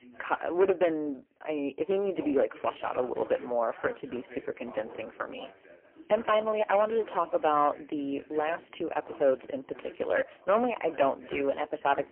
cut, would have been I, I think need to be like flushed out a little bit more for it to be super convincing for me and finally i wanted to talk about the last two episodes in particular normally i don't do an episodic